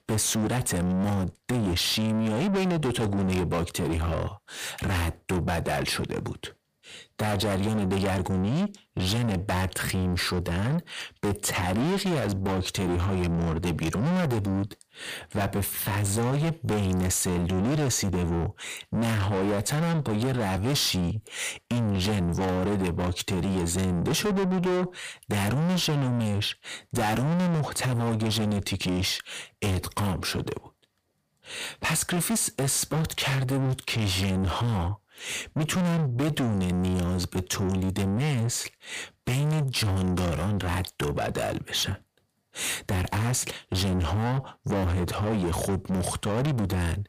به صورت ماده شیمیایی بین دوتا گونه باکتری ها رد و بدل شده بود در جریان دگرگونی ژن بدخیم شدن به طریقی از باکتری های مرده بیرون اومده بود و به فضای بین سلولی رسیده و نهایتاً هم با یه روشی این ژن وارد باکتری زنده شده بود و درون ژنومش درون محتوای ژنتیکیش ادغام شده بود پس گریفیس اثبات کرده بود که ژنها میتونم بدون نیاز به تولید مثل بین جانداران رد و بدل بشن در اصل جنها واحدهای خودمختاری بودن